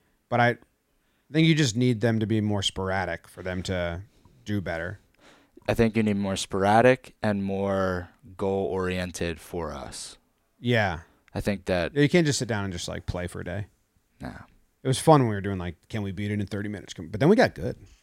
But I, I think you just need them to be more sporadic for them to do better. I think you need more sporadic and more goal oriented for us. Yeah. I think that. You can't just sit down and just like play for a day. No. Nah. It was fun when we were doing like, can we beat it in thirty minutes? But then we got good.